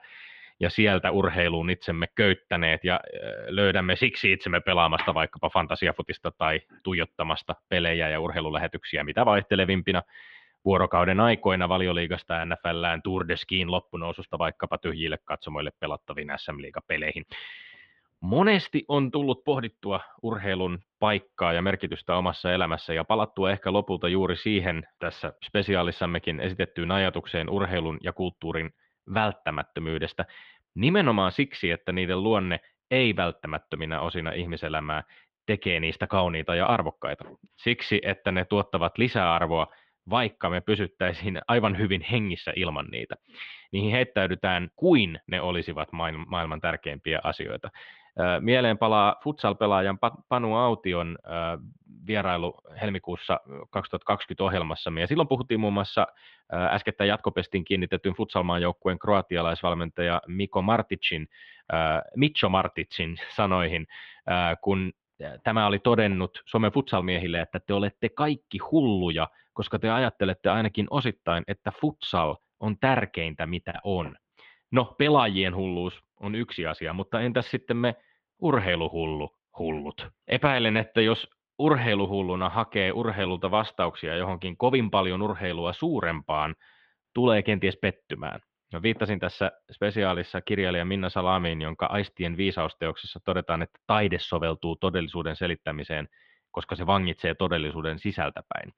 ja sieltä urheiluun itsemme köyttäneet ja löydämme siksi itsemme pelaamasta vaikkapa fantasiafutista tai tuijottamasta pelejä ja urheilulähetyksiä mitä vaihtelevimpina vuorokauden aikoina valioliigasta NFLään turdeskiin loppunoususta vaikkapa tyhjille katsomoille pelattaviin sm peleihin. Monesti on tullut pohdittua urheilun paikkaa ja merkitystä omassa elämässä ja palattua ehkä lopulta juuri siihen tässä spesiaalissammekin esitettyyn ajatukseen urheilun ja kulttuurin välttämättömyydestä nimenomaan siksi, että niiden luonne ei-välttämättöminä osina ihmiselämää tekee niistä kauniita ja arvokkaita. Siksi, että ne tuottavat lisäarvoa vaikka me pysyttäisiin aivan hyvin hengissä ilman niitä. Niihin heittäydytään kuin ne olisivat maailman tärkeimpiä asioita. Mieleen palaa futsal-pelaajan Panu Aution vierailu helmikuussa 2020 ohjelmassa. Me ja silloin puhuttiin muun muassa äskettäin jatkopestin kiinnitetyn futsalmaan joukkueen kroatialaisvalmentaja Miko Marticin, äh, Micho Marticin sanoihin, äh, kun tämä oli todennut suomen futsalmiehille että te olette kaikki hulluja koska te ajattelette ainakin osittain että futsal on tärkeintä mitä on no pelaajien hulluus on yksi asia mutta entäs sitten me urheiluhullu hullut epäilen että jos urheiluhulluna hakee urheilulta vastauksia johonkin kovin paljon urheilua suurempaan tulee kenties pettymään No, viittasin tässä spesiaalissa kirjailija Minna Salamiin, jonka aistien viisausteoksessa todetaan, että taide soveltuu todellisuuden selittämiseen, koska se vangitsee todellisuuden sisältäpäin.